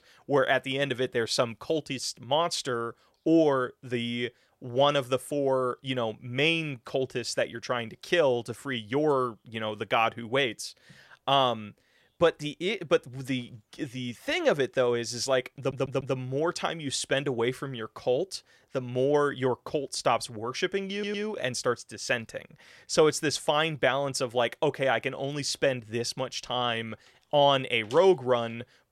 where at the end of it there's some cultist monster or the one of the four you know main cultists that you're trying to kill to free your you know the god who waits um but the but the the thing of it though is is like the more time you spend away from your cult the more your cult stops worshiping you and starts dissenting so it's this fine balance of like okay i can only spend this much time on a rogue run